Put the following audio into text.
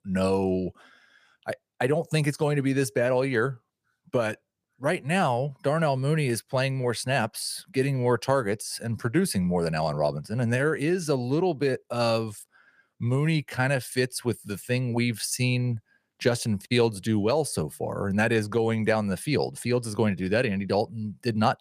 know. I, I don't think it's going to be this bad all year, but right now, Darnell Mooney is playing more snaps, getting more targets, and producing more than Alan Robinson. And there is a little bit of Mooney kind of fits with the thing we've seen. Justin Fields do well so far, and that is going down the field. Fields is going to do that. Andy Dalton did not